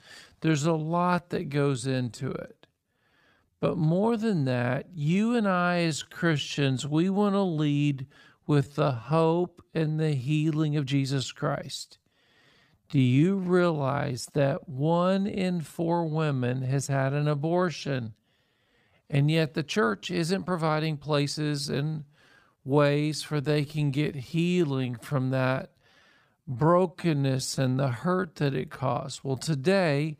There's a lot that goes into it. But more than that, you and I, as Christians, we want to lead with the hope and the healing of Jesus Christ do you realize that one in four women has had an abortion and yet the church isn't providing places and ways for they can get healing from that brokenness and the hurt that it caused well today